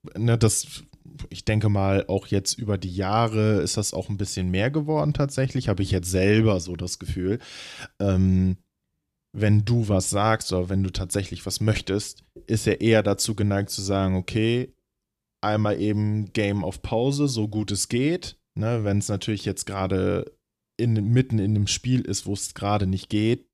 ne, das, ich denke mal, auch jetzt über die Jahre ist das auch ein bisschen mehr geworden tatsächlich, habe ich jetzt selber so das Gefühl. Ähm, wenn du was sagst oder wenn du tatsächlich was möchtest, ist er eher dazu geneigt zu sagen, okay, einmal eben Game auf Pause, so gut es geht. Ne, wenn es natürlich jetzt gerade in, mitten in einem Spiel ist, wo es gerade nicht geht,